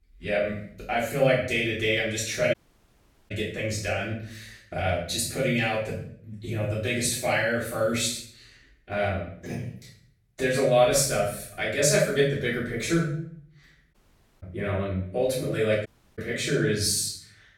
yeah. I'm, i feel like day to day i'm just treading get things done uh, just putting out the you know the biggest fire first um, there's a lot of stuff i guess i forget the bigger picture um, you know and ultimately like the picture is